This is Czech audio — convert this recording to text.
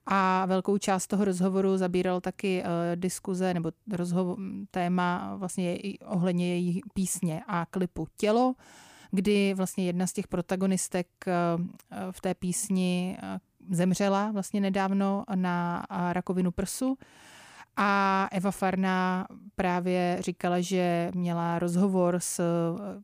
a velkou část toho rozhovoru zabíral taky diskuze nebo téma vlastně ohledně její písně a klipu Tělo, kdy vlastně jedna z těch protagonistek v té písni zemřela vlastně nedávno na rakovinu prsu. A Eva Farna právě říkala, že měla rozhovor s